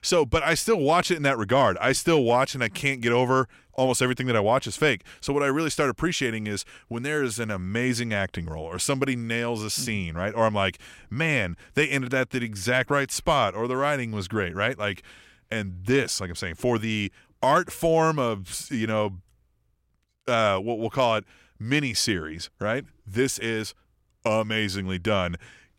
So, but I still watch it in that regard. I still watch and I can't get over almost everything that I watch is fake. So, what I really start appreciating is when there is an amazing acting role or somebody nails a scene, right? Or I'm like, man, they ended at the exact right spot or the writing was great, right? Like, and this, like I'm saying, for the art form of you know uh what we'll call it mini series right this is amazingly done